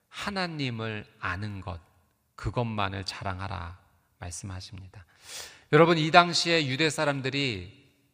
하나님을 아는 것, 그것만을 자랑하라 말씀하십니다. 여러분, 이 당시에 유대 사람들이